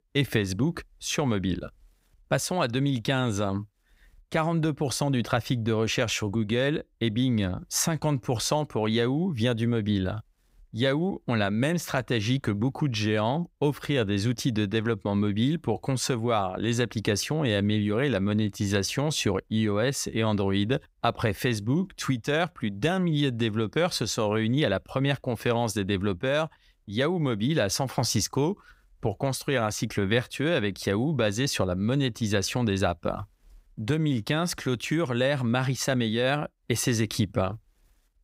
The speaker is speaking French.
et Facebook sur mobile. Passons à 2015. 42% du trafic de recherche sur Google et Bing, 50% pour Yahoo vient du mobile. Yahoo ont la même stratégie que beaucoup de géants, offrir des outils de développement mobile pour concevoir les applications et améliorer la monétisation sur iOS et Android. Après Facebook, Twitter, plus d'un millier de développeurs se sont réunis à la première conférence des développeurs Yahoo Mobile à San Francisco pour construire un cycle vertueux avec Yahoo basé sur la monétisation des apps. 2015 clôture l'ère Marissa Meyer et ses équipes.